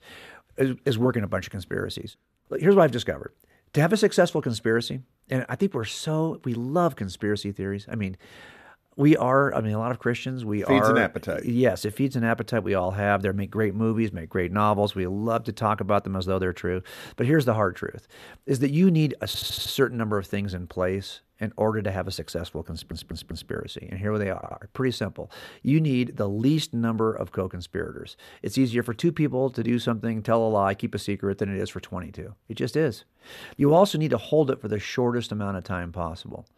is, is working a bunch of conspiracies. Here's what I've discovered. To have a successful conspiracy, and I think we're so we love conspiracy theories. I mean we are I mean a lot of Christians we it feeds are feeds an appetite. Yes, it feeds an appetite we all have. They make great movies, make great novels. We love to talk about them as though they're true. But here's the hard truth is that you need a certain number of things in place. In order to have a successful conspiracy. And here they are pretty simple. You need the least number of co conspirators. It's easier for two people to do something, tell a lie, keep a secret, than it is for 22. It just is. You also need to hold it for the shortest amount of time possible.